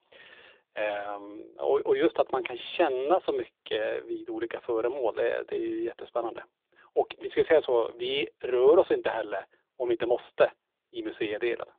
Um, och, och just att man kan känna så mycket vid olika föremål, det, det är ju jättespännande. Och vi ska säga så, vi rör oss inte heller om vi inte måste i museidelen.